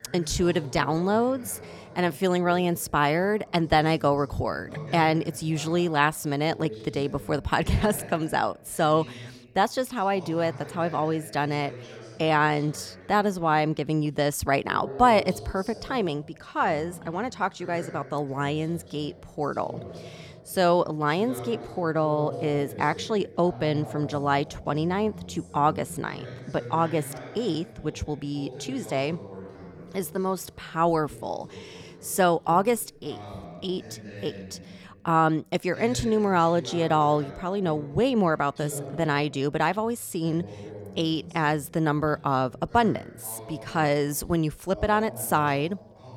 intuitive downloads and I'm feeling really inspired. And then I go record. And it's usually last minute, like the day before the podcast comes out. So, that's just how i do it that's how i've always done it and that is why i'm giving you this right now but it's perfect timing because i want to talk to you guys about the lionsgate portal so lionsgate portal is actually open from july 29th to august 9th but august 8th which will be tuesday is the most powerful so august 8th 8 8. Um if you're into numerology at all, you probably know way more about this than I do, but I've always seen 8 as the number of abundance because when you flip it on its side,